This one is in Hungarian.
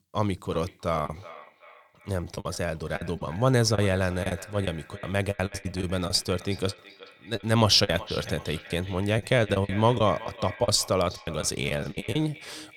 amikor ott a, nem tudom, az Eldorádóban van ez a jelenet, vagy amikor a megáll az időben az történik, az, nem a saját történeteiként mondják el, de hogy maga a tapasztalat, meg az élmény,